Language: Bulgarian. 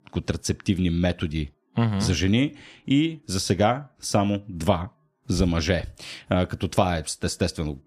контрацептивни методи uh-huh. за жени и за сега само 2 за мъже. А, като това е естествено.